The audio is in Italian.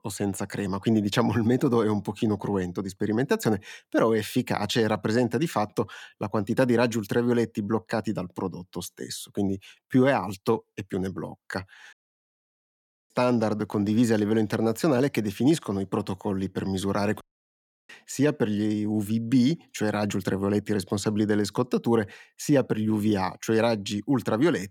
o senza crema, quindi diciamo il metodo è un pochino cruento di sperimentazione, però è efficace e rappresenta di fatto la quantità di raggi ultravioletti bloccati dal prodotto stesso, quindi più è alto e più ne blocca. standard condivise a livello internazionale che definiscono i protocolli per misurare questo sia per gli UVB, cioè i raggi ultravioletti responsabili delle scottature, sia per gli UVA, cioè i raggi